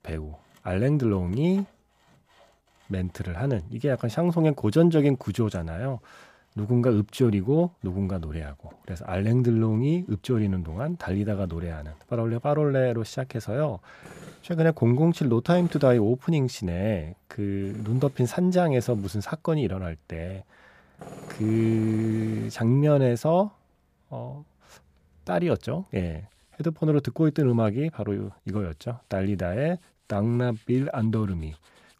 배우 알랭 드롱이 멘트를 하는 이게 약간 샹송의 고전적인 구조잖아요. 누군가 읊조리고 누군가 노래하고. 그래서 알랭 드롱이 읊조리는 동안 달리다가 노래하는 파롤레 빠롤레로 시작해서요. 최근에 007 노타임 투 다이 오프닝 신에그눈 덮인 산장에서 무슨 사건이 일어날 때그 장면에서 어 딸이었죠. 예, 네. 헤드폰으로 듣고 있던 음악이 바로 이거였죠. 달리다의 당나빌 안더르미